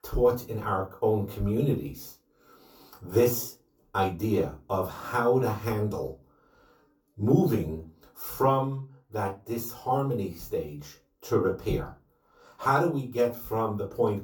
taught in our own communities this idea of how to handle moving from that disharmony stage to repair. How do we get from the point